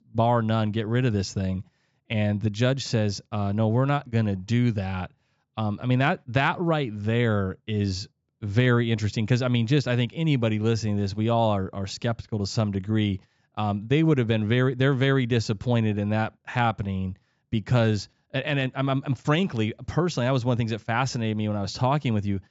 bar none, get rid of this thing. And the judge says, uh, "No, we're not going to do that." Um, I mean that that right there is very interesting because I mean, just I think anybody listening to this, we all are are skeptical to some degree. Um, they would have been very, they're very disappointed in that happening because, and, and i I'm, I'm, I'm, frankly personally, that was one of the things that fascinated me when I was talking with you.